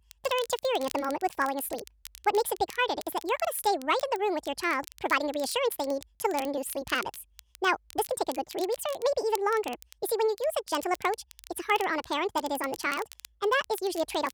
that are interfering at the moment with falling asleep. What makes it big-hearted is that you're going to stay right in the room with your child, providing the reassurance they need to learn new sleep habits. Now this can take a good three weeks or maybe even longer. You see, when you use a gentle approach it's harder on a parent than it is on the child. And that is usually a trade off